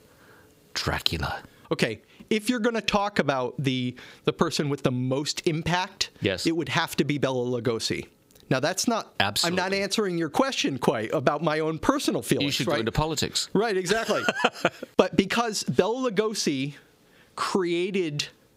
Dracula? Okay, if you're going to talk about the the person with the most impact, yes. it would have to be Bella Lugosi. Now, that's not. Absolutely, I'm not answering your question quite about my own personal feelings. You should right? go into politics. Right, exactly. but because Bella Lugosi created